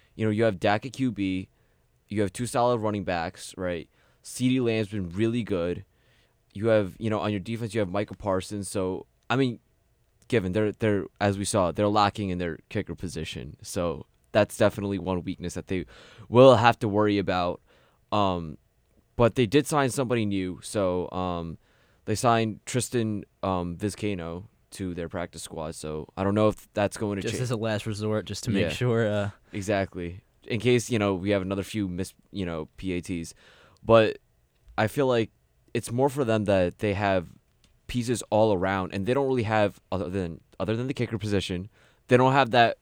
You know, you have Dak at QB, you have two solid running backs, right? cd lamb's been really good you have you know on your defense you have michael parsons so i mean given they're they're as we saw they're lacking in their kicker position so that's definitely one weakness that they will have to worry about um, but they did sign somebody new so um, they signed tristan um, Vizcano to their practice squad so i don't know if that's going to change. just cha- as a last resort just to yeah. make sure uh... exactly in case you know we have another few miss you know pats but I feel like it's more for them that they have pieces all around, and they don't really have other than other than the kicker position. They don't have that